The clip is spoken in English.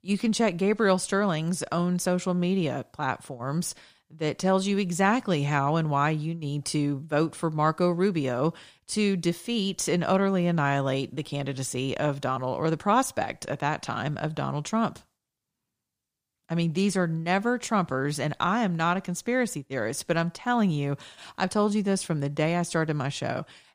You can check Gabriel Sterling's own social media platforms that tells you exactly how and why you need to vote for Marco Rubio to defeat and utterly annihilate the candidacy of Donald or the prospect at that time of Donald Trump. I mean, these are never Trumpers. And I am not a conspiracy theorist, but I'm telling you, I've told you this from the day I started my show.